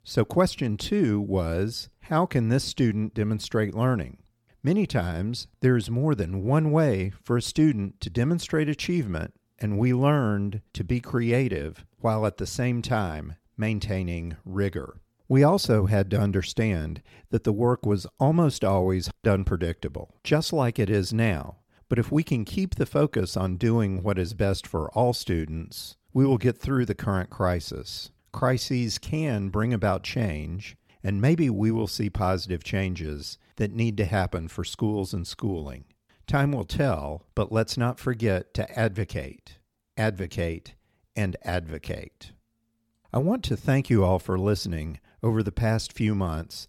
So, question two was, how can this student demonstrate learning? Many times, there is more than one way for a student to demonstrate achievement, and we learned to be creative while at the same time maintaining rigor. We also had to understand that the work was almost always unpredictable, just like it is now. But if we can keep the focus on doing what is best for all students, we will get through the current crisis. Crises can bring about change, and maybe we will see positive changes that need to happen for schools and schooling. Time will tell, but let's not forget to advocate, advocate, and advocate. I want to thank you all for listening over the past few months